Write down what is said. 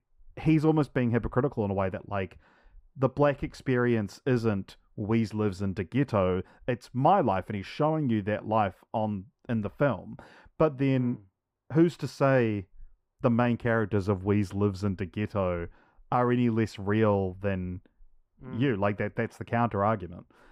he's almost being hypocritical in a way that like the black experience isn't wheeze lives in the ghetto it's my life and he's showing you that life on in the film but then mm. who's to say the main characters of wheeze lives in the ghetto are any less real than mm. you like that that's the counter argument